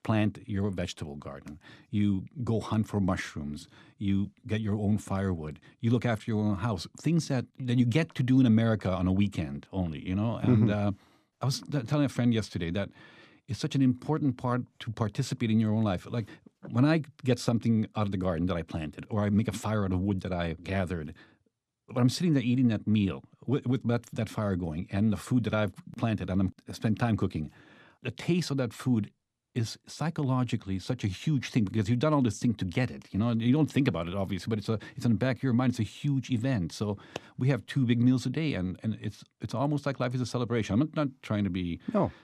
plant your vegetable garden you go hunt for mushrooms you get your own firewood you look after your own house things that, that you get to do in america on a weekend only you know and mm-hmm. uh, i was th- telling a friend yesterday that it's such an important part to participate in your own life like when i get something out of the garden that i planted or i make a fire out of wood that i gathered but i'm sitting there eating that meal with, with that, that fire going and the food that i've planted and I'm, i spent time cooking the taste of that food is psychologically such a huge thing because you've done all this thing to get it, you know. You don't think about it obviously, but it's a—it's in the back of your mind. It's a huge event. So we have two big meals a day, and it's—it's and it's almost like life is a celebration. I'm not, not trying to be no,